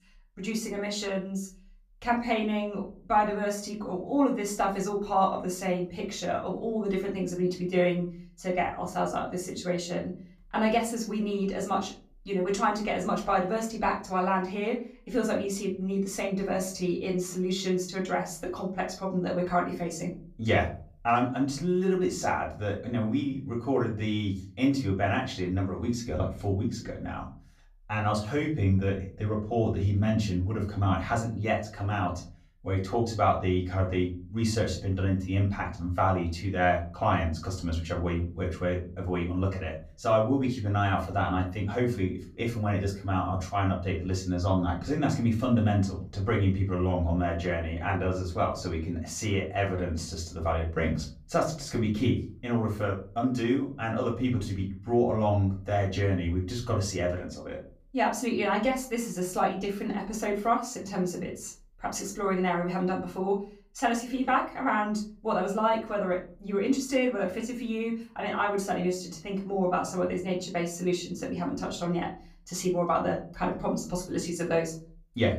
reducing emissions, campaigning, biodiversity, all of this stuff is all part of the same picture of all the different things that we need to be doing to get ourselves out of this situation. And I guess as we need as much you know, we're trying to get as much biodiversity back to our land here. It feels like you need the same diversity in solutions to address the complex problem that we're currently facing. Yeah, and I'm, I'm just a little bit sad that you know we recorded the interview with Ben actually a number of weeks ago, like four weeks ago now, and I was hoping that the report that he mentioned would have come out. It hasn't yet come out where he talks about the kind of the research that's been done into the impact and value to their clients customers whichever way you, whichever way you want to look at it so i will be keeping an eye out for that and i think hopefully if, if and when it does come out i'll try and update the listeners on that because i think that's going to be fundamental to bringing people along on their journey and us as well so we can see it evidenced as to the value it brings so that's going to be key in order for undo and other people to be brought along their journey we've just got to see evidence of it yeah absolutely and i guess this is a slightly different episode for us in terms of its Perhaps exploring an area we haven't done before, send us your feedback around what that was like, whether it, you were interested, whether it fitted for you. I mean, I would certainly be interested to think more about some of these nature based solutions that we haven't touched on yet to see more about the kind of problems and possibilities of those. Yeah,